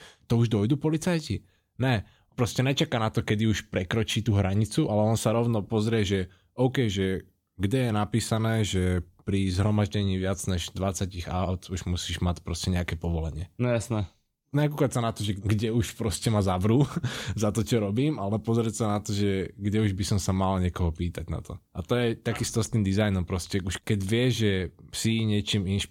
to už dojdu policajti? Ne, proste nečaká na to, kedy už prekročí tú hranicu, ale on sa rovno pozrie, že OK, že kde je napísané, že pri zhromaždení viac než 20 aut už musíš mať proste nejaké povolenie. No jasné. Najkúkať sa na to, že kde už proste ma zavrú za to, čo robím, ale pozrieť sa na to, že kde už by som sa mal niekoho pýtať na to. A to je takisto s tým dizajnom proste, už keď vieš, že si niečím